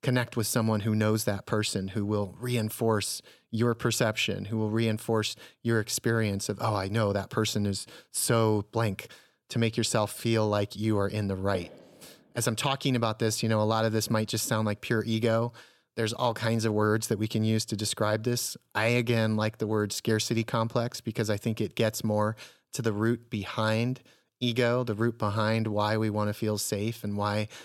connect with someone who knows that person, who will reinforce your perception, who will reinforce your experience of, oh, I know that person is so blank to make yourself feel like you are in the right. As I'm talking about this, you know, a lot of this might just sound like pure ego. There's all kinds of words that we can use to describe this. I again like the word scarcity complex because I think it gets more to the root behind. Ego, the root behind why we want to feel safe, and why